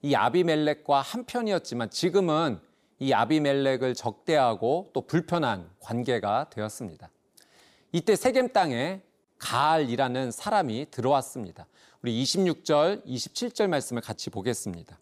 이 아비멜렉과 한편이었지만 지금은 이 아비멜렉을 적대하고 또 불편한 관계가 되었습니다 이때 세겜 땅에 가할이라는 사람이 들어왔습니다 우리 26절 27절 말씀을 같이 보겠습니다